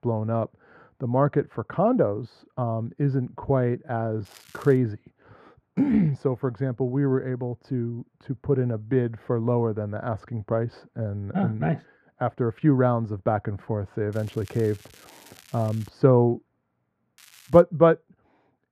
blown up. The market for condos um, isn't quite as crazy. so, for example, we were able to to put in a bid for lower than the asking price, and, oh, and nice. after a few rounds of back and forth, they eventually caved. Um, so, but but.